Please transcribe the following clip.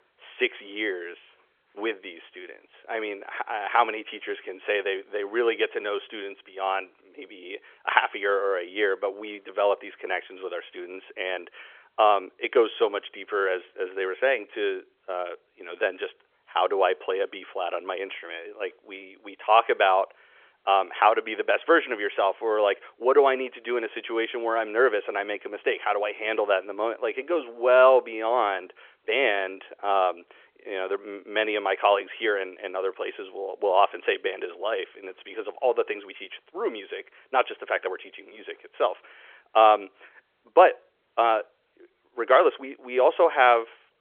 six years with these students. I mean, h- how many teachers can say they, they really get to know students beyond maybe a half a year or a year, but we develop these connections with our students and um, it goes so much deeper as as they were saying to uh, you know, then just how do I play a B flat on my instrument? like we we talk about, um, how to be the best version of yourself, or like, what do I need to do in a situation where I'm nervous and I make a mistake? How do I handle that in the moment? Like, it goes well beyond band. Um, you know, there many of my colleagues here and, and other places will will often say band is life. And it's because of all the things we teach through music, not just the fact that we're teaching music itself. Um, but uh, regardless, we we also have